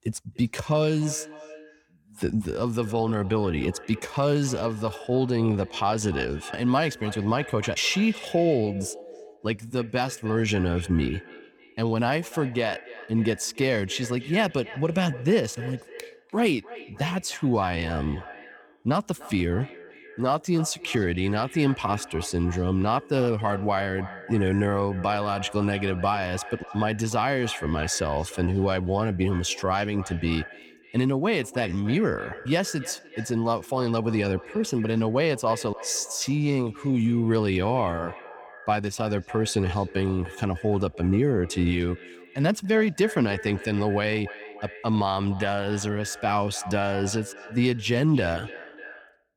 it's because the, the, of the vulnerability. It's because of the holding the positive. In my experience with my coach, she holds like the best version of me. And when I forget and get scared, she's like, yeah, but what about this? I'm like right that's who i am not the fear not the insecurity not the imposter syndrome not the hardwired you know neurobiological negative bias but my desires for myself and who i want to be who i'm striving to be and in a way it's that mirror yes it's it's in love falling in love with the other person but in a way it's also seeing who you really are by this other person helping kind of hold up a mirror to you and that's very different i think than the way a, a mom does or a spouse does it's the agenda